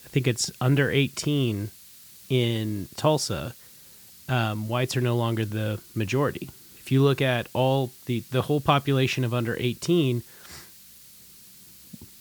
I think it's under eighteen in Tulsa um whites are no longer the majority if you look at all the the whole population of under eighteen